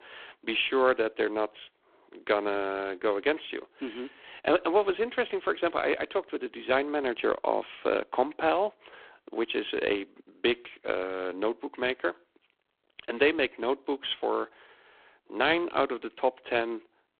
be sure that they're not gonna go against you. Mm-hmm. And, and what was interesting, for example, I, I talked with the design manager of uh, Compel. Which is a big uh, notebook maker, and they make notebooks for nine out of the top ten